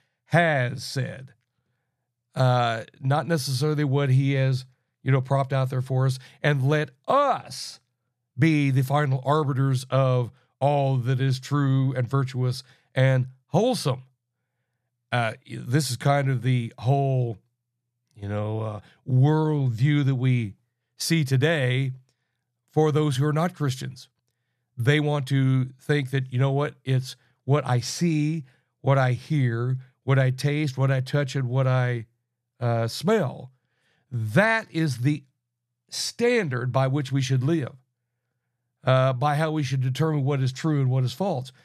has said uh, not necessarily what he has you know propped out there for us and let us be the final arbiters of all that is true and virtuous and wholesome uh, this is kind of the whole you know, uh, worldview that we see today for those who are not Christians. They want to think that, you know what, it's what I see, what I hear, what I taste, what I touch, and what I uh, smell. That is the standard by which we should live, uh, by how we should determine what is true and what is false.